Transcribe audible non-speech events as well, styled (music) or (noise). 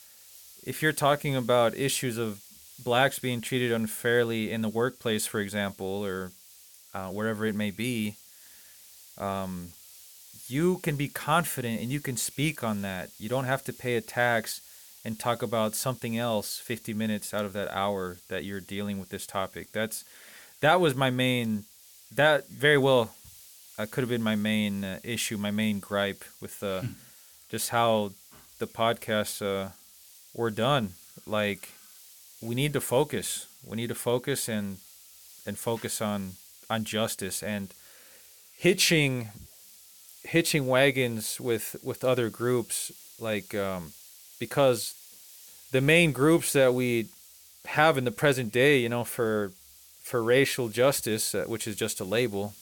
if you're talking about issues of blacks being treated unfairly in the workplace, for example, or uh, wherever it may be, um, you can be confident and you can speak on that. You don't have to pay a tax and talk about something else. Fifty minutes out of that hour that you're dealing with this topic. That's that was my main. That very well, uh, could have been my main uh, issue, my main gripe with the. Uh, (laughs) Just how the podcasts uh, were done. Like we need to focus. We need to focus and and focus on on justice and hitching hitching wagons with, with other groups. Like um, because the main groups that we have in the present day, you know, for for racial justice, uh, which is just a label